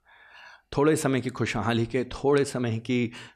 का बीते थोड़े समय की खुशहाली के थोड़े समय की